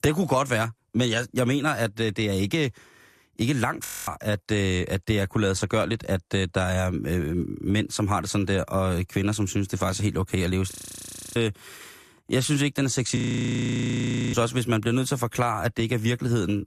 Det kunne godt være. Men jeg, jeg mener, at øh, det er ikke, ikke langt at, øh, at det er kunne lade sig lidt at øh, der er øh, mænd, som har det sådan der, og kvinder, som synes, det faktisk er faktisk helt okay at leve sådan Øh, jeg synes ikke, den er sexistisk synes også, hvis man bliver nødt til at forklare, at det ikke er virkeligheden